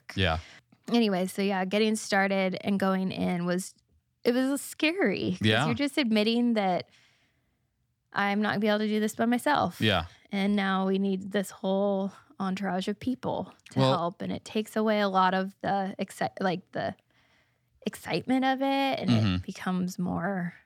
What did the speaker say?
Yeah. Anyway, so yeah, getting started and going in was, it was scary. Yeah. You're just admitting that. I'm not gonna be able to do this by myself. Yeah. And now we need this whole entourage of people to well, help. And it takes away a lot of the exci- like the excitement of it and mm-hmm. it becomes more